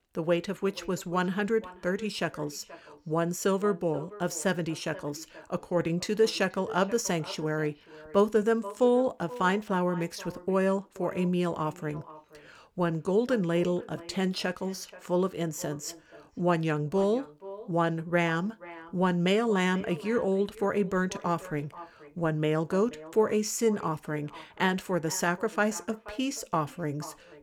the weight of which was one hundred and thirty shekels, one silver bowl of seventy shekels, according to the shekel of the sanctuary, both of them full of fine flour mixed with oil for a meal offering. One golden ladle of ten shekels, full of incense, one young bull, one ram, one male lamb a year old for a burnt offering, one male goat for a sin offering, and for the sacrifice of peace offerings,